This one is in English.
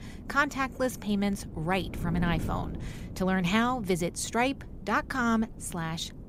contactless payments right from an iphone to learn how visit stripe.com slash